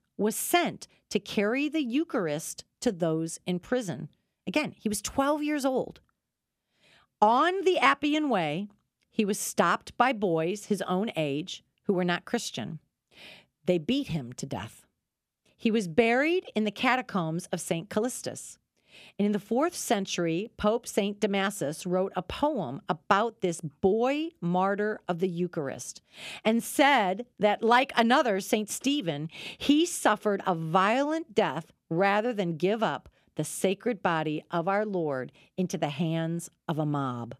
was sent to carry the Eucharist to those in prison. Again, he was 12 years old. On the Appian Way, he was stopped by boys his own age who were not Christian. They beat him to death. He was buried in the catacombs of St. Callistus. And in the fourth century, Pope St. Damasus wrote a poem about this boy martyr of the Eucharist and said that, like another St. Stephen, he suffered a violent death rather than give up the sacred body of our Lord into the hands of a mob